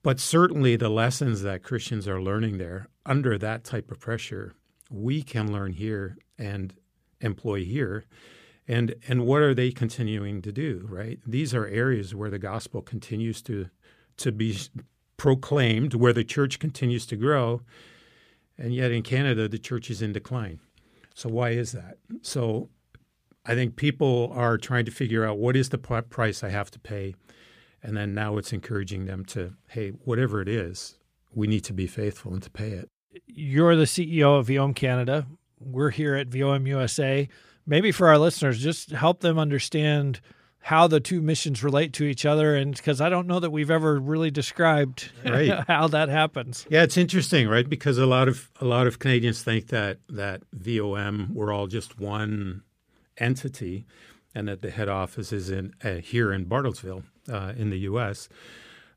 But certainly, the lessons that Christians are learning there under that type of pressure, we can learn here and employ here. And and what are they continuing to do? Right, these are areas where the gospel continues to to be proclaimed, where the church continues to grow, and yet in Canada the church is in decline. So why is that? So I think people are trying to figure out what is the price I have to pay and then now it's encouraging them to hey whatever it is we need to be faithful and to pay it you're the ceo of vom canada we're here at vom usa maybe for our listeners just help them understand how the two missions relate to each other and because i don't know that we've ever really described right. how that happens yeah it's interesting right because a lot of a lot of canadians think that that vom we're all just one entity and that the head office is in uh, here in Bartlesville uh, in the u s